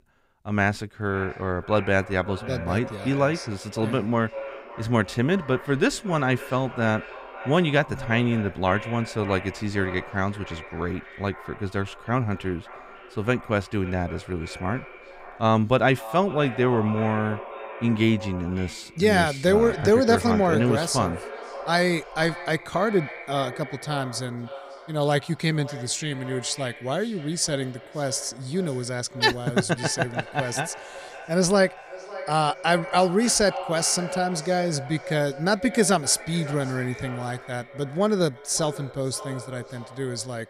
a Massacre or a bloodbath Diablo's bloodbath might Diablos. be like." Cause it's a little yeah. bit more, it's more timid. But for this one, I felt that one you got the tiny and the large one so like it's easier to get crowns which is great like for because there's crown hunters so event quest doing that is really smart um, but i felt like they were more engaging in this yeah in this, they were uh, they were definitely hunt, more and aggressive it was fun. i i i carded uh, a couple times and you know like you came into the stream and you were just like why are you resetting the quests you was asking me why i was resetting the quests and it's like uh, I, I'll reset quests sometimes guys because not because I'm a speedrun or anything like that but one of the self-imposed things that I tend to do is